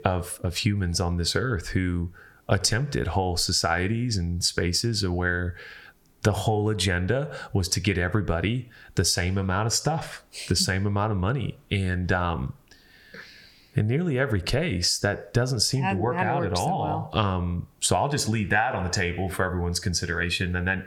of of humans on this earth who attempted whole societies and spaces where the whole agenda was to get everybody the same amount of stuff, the same amount of money, and um, in nearly every case that doesn't seem to work out worked at worked all. Well. Um, so I'll just leave that on the table for everyone's consideration, and then